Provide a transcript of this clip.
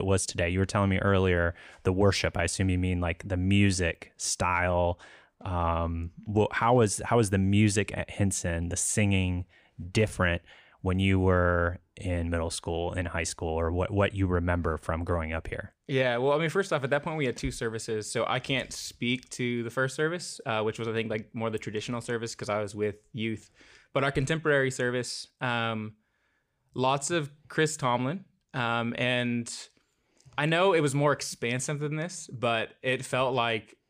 was today you were telling me earlier the worship i assume you mean like the music style um, well, how was how was the music at henson the singing different when you were in middle school, in high school, or what, what you remember from growing up here? Yeah, well, I mean, first off, at that point, we had two services. So I can't speak to the first service, uh, which was, I think, like more the traditional service because I was with youth. But our contemporary service, um, lots of Chris Tomlin. Um, and I know it was more expansive than this, but it felt like